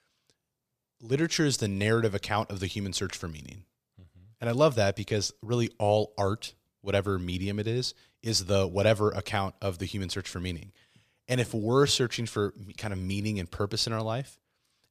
literature is the narrative account of the human search for meaning mm-hmm. and i love that because really all art whatever medium it is is the whatever account of the human search for meaning and if we're searching for kind of meaning and purpose in our life